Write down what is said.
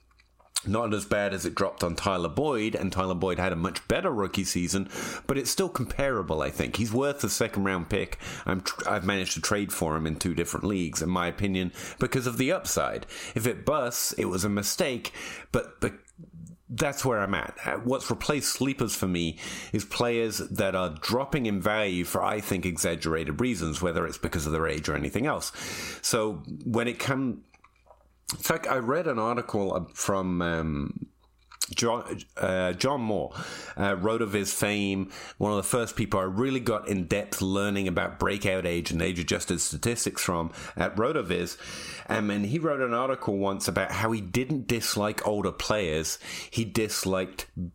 not as bad as it dropped on tyler boyd and tyler boyd had a much better rookie season but it's still comparable i think he's worth the second round pick I'm tr- i've managed to trade for him in two different leagues in my opinion because of the upside if it busts it was a mistake but be- that's where I'm at. What's replaced sleepers for me is players that are dropping in value for, I think, exaggerated reasons, whether it's because of their age or anything else. So, when it comes, in like fact, I read an article from um, John, uh, John Moore, uh, RotoViz fame, one of the first people I really got in depth learning about breakout age and age adjusted statistics from at RotoViz. Um, and he wrote an article once about how he didn't dislike older players, he disliked